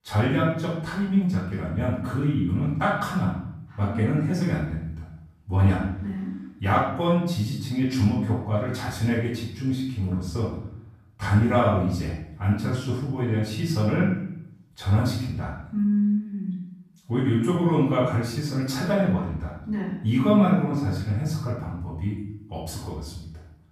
전략적 타이밍 잡기라면 그 이유는 딱 하나밖에는 하나? 해석이 안 됩니다 뭐냐 네. 야권 지지층의 주목 효과를 자신에게 집중시킴으로써 단일화 의제 안철수 후보에 대한 시선을 전환시킨다. 음. 오히려 이쪽으로 가갈 시선을 차단해 버린다. 네. 이거 말고는 사실은 해석할 방법이 없을 것 같습니다.